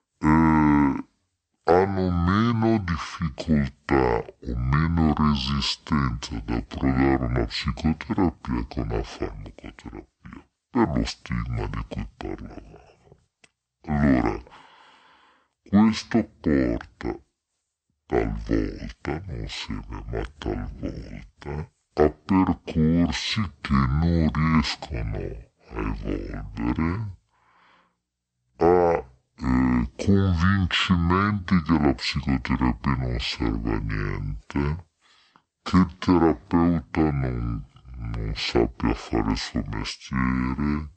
eh, hanno meno difficoltà o meno resistenza ad approdare una psicoterapia che una farmacoterapia per lo stigma di cui parlavamo. Allora, questo porta. Talvolta, non sempre, ma talvolta ha percorsi che non riescono a evolvere, a eh, convincimenti che la psicoterapia non serve a niente, che il terapeuta non, non sappia fare il suo mestiere,